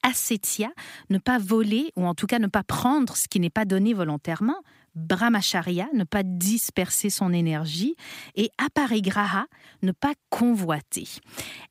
Asetya, ne pas voler ou en tout cas ne pas prendre ce qui n'est pas donné volontairement. Brahmacharya, ne pas disperser son énergie, et Aparigraha, ne pas convoiter.